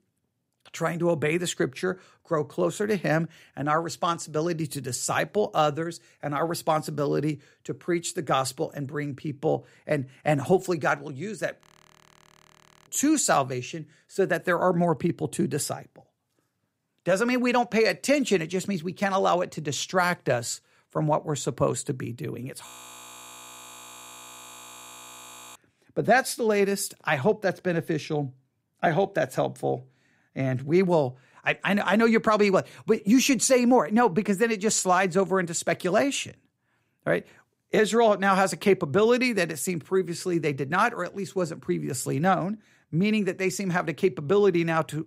trying to obey the scripture, grow closer to him, and our responsibility to disciple others and our responsibility to preach the gospel and bring people and and hopefully God will use that preaching to salvation so that there are more people to disciple. Doesn't mean we don't pay attention, it just means we can't allow it to distract us from what we're supposed to be doing. It's hard But that's the latest. I hope that's beneficial. I hope that's helpful and we will I, I, know, I know you probably will but you should say more no because then it just slides over into speculation right israel now has a capability that it seemed previously they did not or at least wasn't previously known meaning that they seem to have the capability now to,